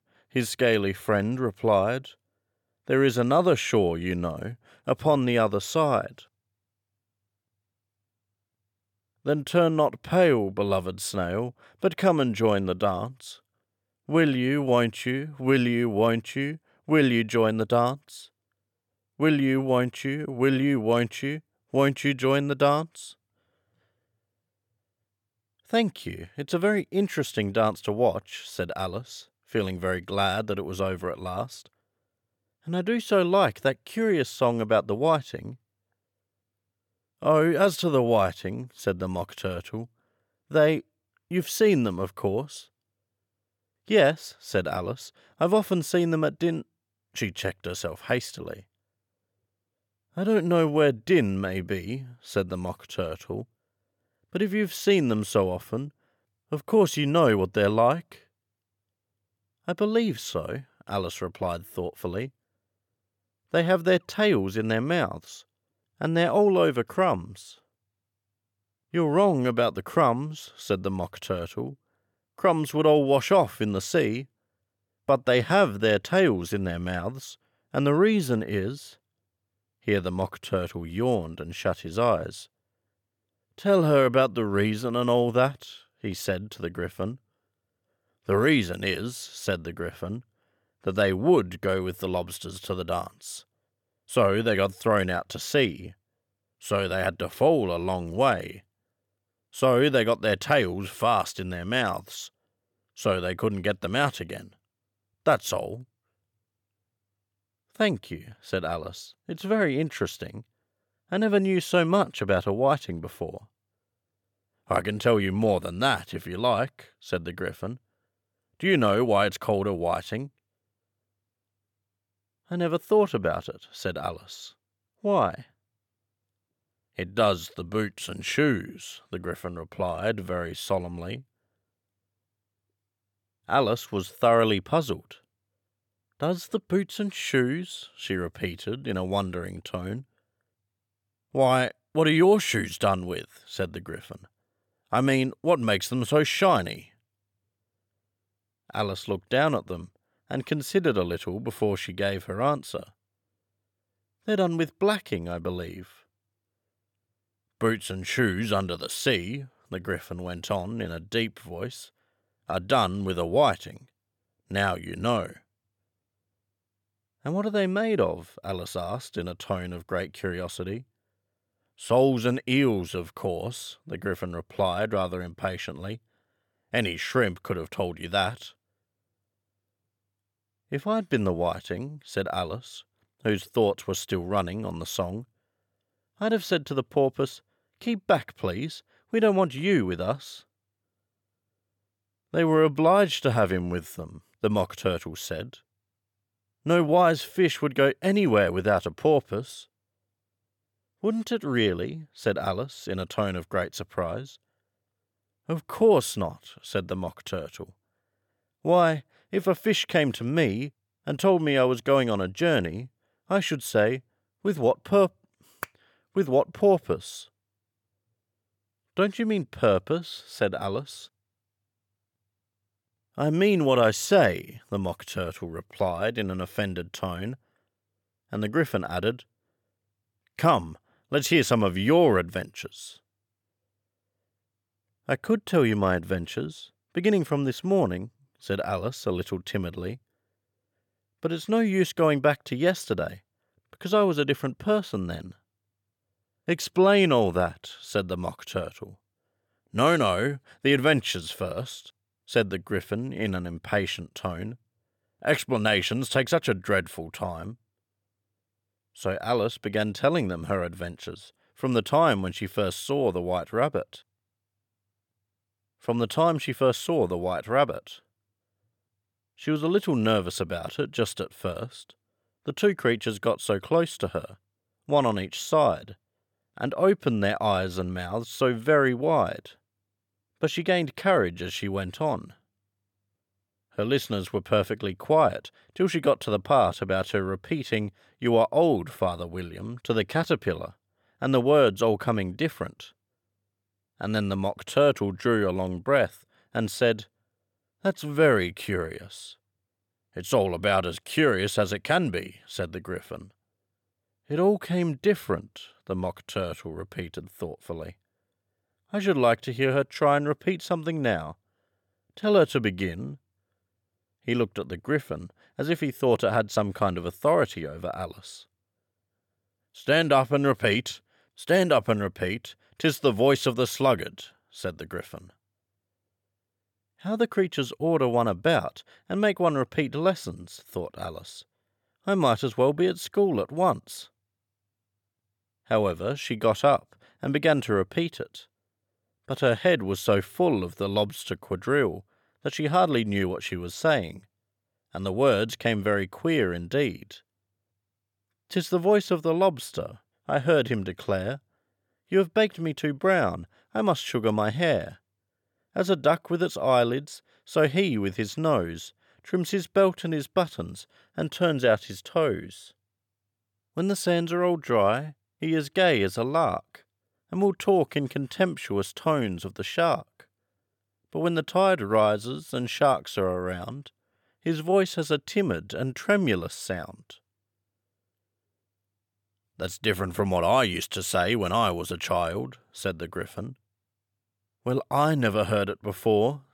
his scaly friend replied. There is another shore, you know, upon the other side." "Then turn not pale, beloved Snail, but come and join the dance. Will you, won't you, will you, won't you, will you join the dance? Will you, won't you, will you, won't you, won't you join the dance?" "Thank you, it's a very interesting dance to watch," said Alice, feeling very glad that it was over at last. And I do so like that curious song about the whiting." "Oh, as to the whiting," said the Mock Turtle, "they-you've seen them, of course?" "Yes," said Alice, "I've often seen them at din-" She checked herself hastily. "I don't know where din may be," said the Mock Turtle, "but if you've seen them so often, of course you know what they're like." "I believe so," Alice replied thoughtfully they have their tails in their mouths and they're all over crumbs you're wrong about the crumbs said the mock turtle crumbs would all wash off in the sea but they have their tails in their mouths and the reason is here the mock turtle yawned and shut his eyes tell her about the reason and all that he said to the griffin the reason is said the griffin that they would go with the lobsters to the dance so they got thrown out to sea so they had to fall a long way so they got their tails fast in their mouths so they couldn't get them out again that's all. thank you said alice it's very interesting i never knew so much about a whiting before i can tell you more than that if you like said the gryphon do you know why it's called a whiting. I never thought about it, said Alice. Why? It does the boots and shoes, the griffin replied very solemnly. Alice was thoroughly puzzled. Does the boots and shoes? she repeated in a wondering tone. Why? What are your shoes done with, said the griffin? I mean, what makes them so shiny? Alice looked down at them and considered a little before she gave her answer they're done with blacking i believe boots and shoes under the sea the griffin went on in a deep voice are done with a whiting now you know and what are they made of alice asked in a tone of great curiosity souls and eels of course the griffin replied rather impatiently any shrimp could have told you that if i'd been the whiting said alice whose thoughts were still running on the song i'd have said to the porpoise keep back please we don't want you with us they were obliged to have him with them the mock turtle said no wise fish would go anywhere without a porpoise wouldn't it really said alice in a tone of great surprise of course not said the mock turtle why if a fish came to me and told me i was going on a journey i should say with what purp with what purpose don't you mean purpose said alice i mean what i say the mock turtle replied in an offended tone and the griffin added come let's hear some of your adventures i could tell you my adventures beginning from this morning said alice a little timidly but it's no use going back to yesterday because i was a different person then explain all that said the mock turtle no no the adventures first said the griffin in an impatient tone explanations take such a dreadful time so alice began telling them her adventures from the time when she first saw the white rabbit from the time she first saw the white rabbit she was a little nervous about it just at first the two creatures got so close to her one on each side and opened their eyes and mouths so very wide but she gained courage as she went on her listeners were perfectly quiet till she got to the part about her repeating you are old father william to the caterpillar and the words all coming different and then the mock turtle drew a long breath and said that's very curious. it's all about as curious as it can be said the gryphon it all came different the mock turtle repeated thoughtfully i should like to hear her try and repeat something now tell her to begin. he looked at the gryphon as if he thought it had some kind of authority over alice stand up and repeat stand up and repeat Tis the voice of the sluggard said the gryphon how the creatures order one about and make one repeat lessons thought alice i might as well be at school at once however she got up and began to repeat it but her head was so full of the lobster quadrille that she hardly knew what she was saying and the words came very queer indeed tis the voice of the lobster i heard him declare you have baked me too brown i must sugar my hair. As a duck with its eyelids so he with his nose trims his belt and his buttons and turns out his toes when the sands are all dry he is gay as a lark and will talk in contemptuous tones of the shark but when the tide rises and sharks are around his voice has a timid and tremulous sound that's different from what i used to say when i was a child said the griffin well, I never heard it before,"